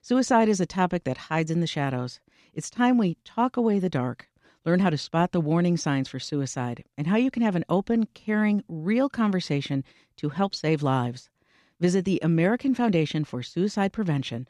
suicide is a topic that hides in the shadows it's time we talk away the dark learn how to spot the warning signs for suicide and how you can have an open caring real conversation to help save lives visit the american foundation for suicide prevention